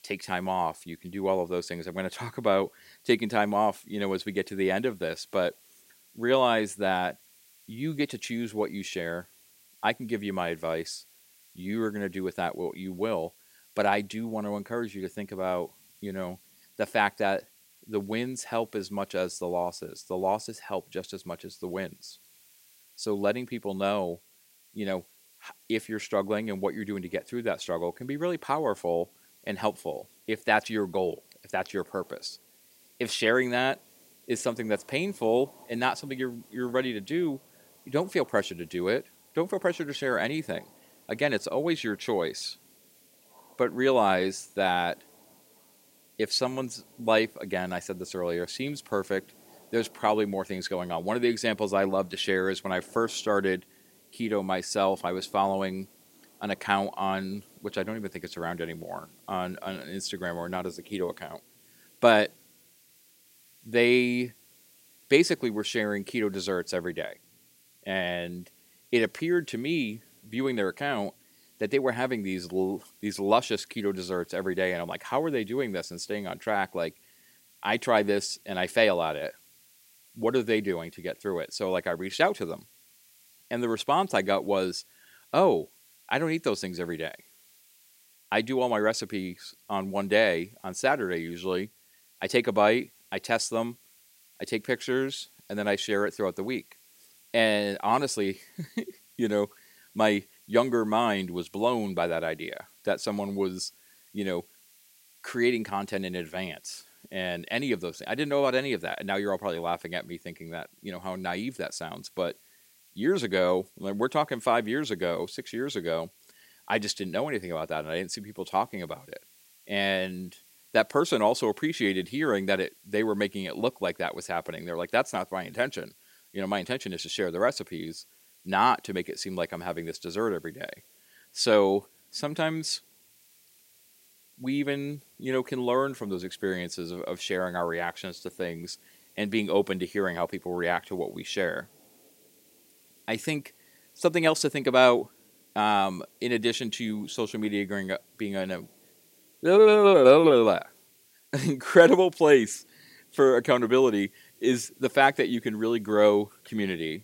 take time off. You can do all of those things. I'm going to talk about taking time off, you know, as we get to the end of this, but realize that you get to choose what you share. I can give you my advice. You are going to do with that what you will, but I do want to encourage you to think about, you know, the fact that the wins help as much as the losses. The losses help just as much as the wins. So letting people know, you know, if you're struggling and what you're doing to get through that struggle can be really powerful. And helpful if that's your goal if that's your purpose if sharing that is something that's painful and not something you're, you're ready to do you don't feel pressure to do it don't feel pressure to share anything again it's always your choice but realize that if someone's life again I said this earlier seems perfect there's probably more things going on one of the examples i love to share is when i first started keto myself i was following an account on which I don't even think it's around anymore on, on Instagram or not as a keto account, but they basically were sharing keto desserts every day. And it appeared to me, viewing their account, that they were having these, l- these luscious keto desserts every day. And I'm like, how are they doing this and staying on track? Like, I try this and I fail at it. What are they doing to get through it? So, like, I reached out to them, and the response I got was, oh, I don't eat those things every day. I do all my recipes on one day, on Saturday usually. I take a bite, I test them, I take pictures, and then I share it throughout the week. And honestly, you know, my younger mind was blown by that idea that someone was, you know, creating content in advance and any of those things. I didn't know about any of that. And now you're all probably laughing at me thinking that, you know, how naive that sounds. But years ago we're talking five years ago, six years ago, I just didn't know anything about that and I didn't see people talking about it. And that person also appreciated hearing that it they were making it look like that was happening. They're like, that's not my intention. you know my intention is to share the recipes, not to make it seem like I'm having this dessert every day. So sometimes we even you know can learn from those experiences of, of sharing our reactions to things and being open to hearing how people react to what we share. I think something else to think about, um, in addition to social media being an incredible place for accountability, is the fact that you can really grow community